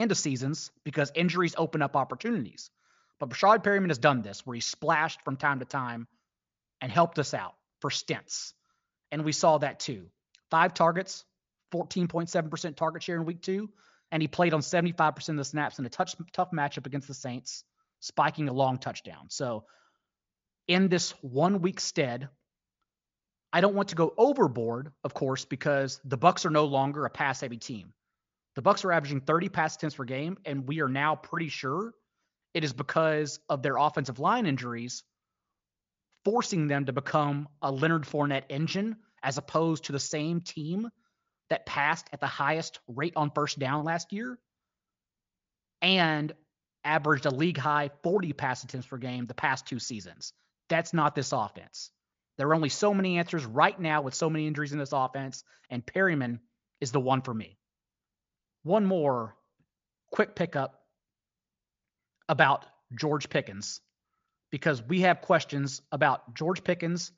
of seasons, because injuries open up opportunities. But Bashad Perryman has done this where he splashed from time to time and helped us out for stints. And we saw that too. Five targets, 14.7% target share in week two. And he played on 75% of the snaps in a touch, tough matchup against the Saints, spiking a long touchdown. So in this one week stead, I don't want to go overboard, of course, because the Bucks are no longer a pass heavy team. The Bucks are averaging thirty pass attempts per game, and we are now pretty sure it is because of their offensive line injuries, forcing them to become a Leonard Fournette engine as opposed to the same team that passed at the highest rate on first down last year and averaged a league high forty pass attempts per game the past two seasons. That's not this offense. There are only so many answers right now with so many injuries in this offense, and Perryman is the one for me. One more quick pickup about George Pickens, because we have questions about George Pickens